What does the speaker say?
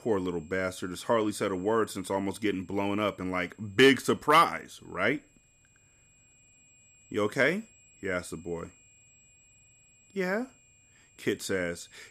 little bastard, has hardly said a word since almost getting blown up and like, big surprise, right? You okay? He asks the boy. Yeah? Kit says,